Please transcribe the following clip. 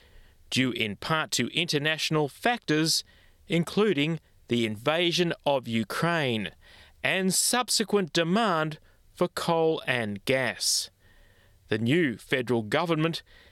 due in part to international factors, including the invasion of Ukraine and subsequent demand for coal and gas. The new federal government